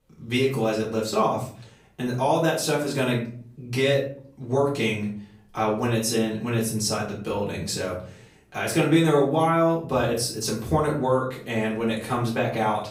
vehicle as it lifts off and all of that stuff is going to get working uh, when it's in when it's inside the building so uh, it's going to be in there a while but it's it's important work and when it comes back out